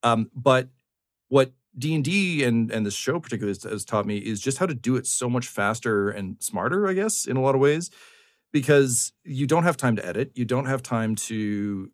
Um but what D&D and and the show particularly has, has taught me is just how to do it so much faster and smarter, I guess, in a lot of ways because you don't have time to edit. You don't have time to